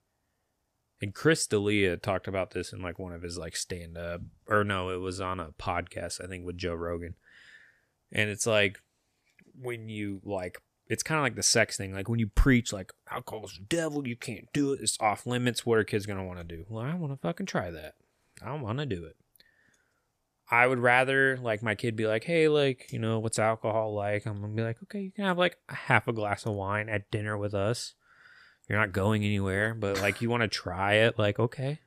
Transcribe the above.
and Chris Delia talked about this in like one of his like stand up or no, it was on a podcast, I think, with Joe Rogan. And it's like when you like it's kind of like the sex thing, like when you preach, like alcohol's the devil, you can't do it. It's off limits. What are kids going to want to do? Well, I want to fucking try that. I want to do it. I would rather like my kid be like, hey, like you know what's alcohol like? I'm gonna be like, okay, you can have like a half a glass of wine at dinner with us. You're not going anywhere, but like you want to try it, like okay,